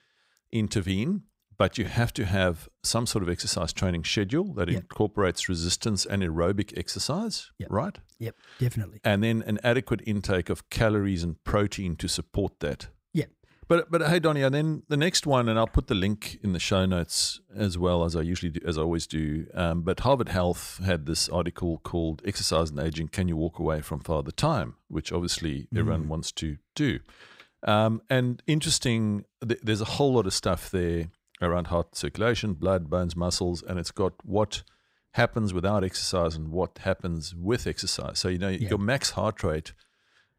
intervene but you have to have some sort of exercise training schedule that yep. incorporates resistance and aerobic exercise, yep. right? Yep, definitely. And then an adequate intake of calories and protein to support that. Yep. But but hey, Donny. Then the next one, and I'll put the link in the show notes as well as I usually do, as I always do. Um, but Harvard Health had this article called "Exercise and Aging: Can You Walk Away from Father Time?" Which obviously mm. everyone wants to do. Um, and interesting, th- there's a whole lot of stuff there around heart circulation blood bones muscles and it's got what happens without exercise and what happens with exercise so you know yeah. your max heart rate